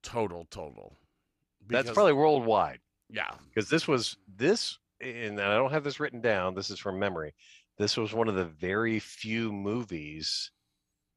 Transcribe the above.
total total. Because, that's probably worldwide. Yeah, because this was this and i don't have this written down this is from memory this was one of the very few movies